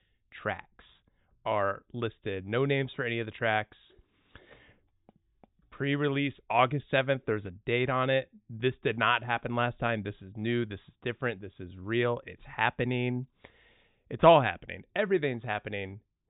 tracks. Are listed. No names for any of the tracks. Pre release August 7th. There's a date on it. This did not happen last time. This is new. This is different. This is real. It's happening. It's all happening. Everything's happening.